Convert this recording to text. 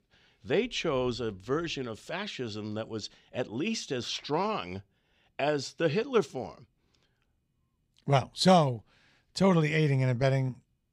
They chose a version of fascism that was at least as strong, as the Hitler form. Well, so totally aiding and abetting